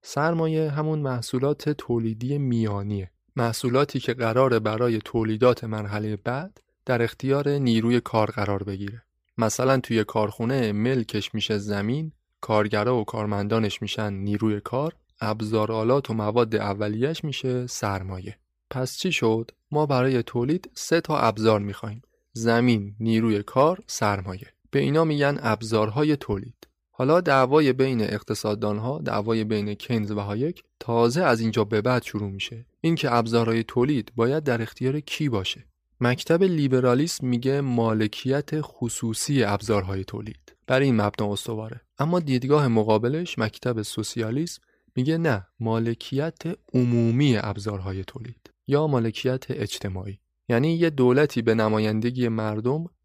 سرمایه همون محصولات تولیدی میانیه. محصولاتی که قرار برای تولیدات مرحله بعد در اختیار نیروی کار قرار بگیره. مثلا توی کارخونه ملکش میشه زمین، کارگرا و کارمندانش میشن نیروی کار ابزار آلات و مواد اولیش میشه سرمایه پس چی شد ما برای تولید سه تا ابزار میخوایم زمین نیروی کار سرمایه به اینا میگن ابزارهای تولید حالا دعوای بین اقتصاددانها، دعوای بین کینز و هایک تازه از اینجا به بعد شروع میشه اینکه ابزارهای تولید باید در اختیار کی باشه مکتب لیبرالیسم میگه مالکیت خصوصی ابزارهای تولید برای این مبنا استواره اما دیدگاه مقابلش مکتب سوسیالیسم میگه نه مالکیت عمومی ابزارهای تولید یا مالکیت اجتماعی یعنی یه دولتی به نمایندگی مردم